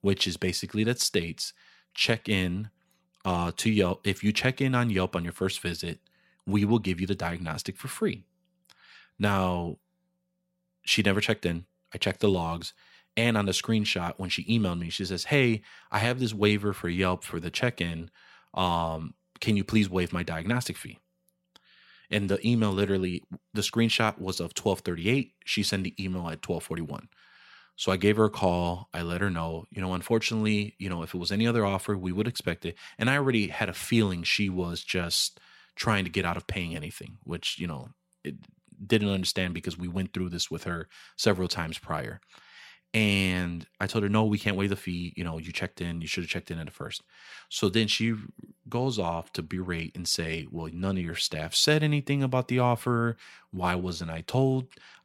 which is basically that states, Check in uh, to Yelp. If you check in on Yelp on your first visit, we will give you the diagnostic for free. Now, she never checked in. I checked the logs and on the screenshot when she emailed me, she says, Hey, I have this waiver for Yelp for the check in. Um, can you please waive my diagnostic fee? And the email literally, the screenshot was of 1238. She sent the email at 1241. So, I gave her a call. I let her know, you know, unfortunately, you know, if it was any other offer, we would expect it. And I already had a feeling she was just trying to get out of paying anything, which, you know, it didn't understand because we went through this with her several times prior. And I told her, no, we can't weigh the fee. You know, you checked in, you should have checked in at the first. So then she goes off to berate and say, well, none of your staff said anything about the offer. Why wasn't I told?